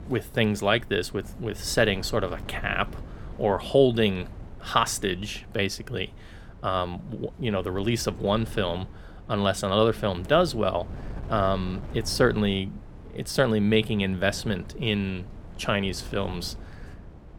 with things like this, with with setting sort of a cap or holding hostage, basically, um, you know, the release of one film, unless another film does well, um, it's certainly it's certainly making investment in Chinese films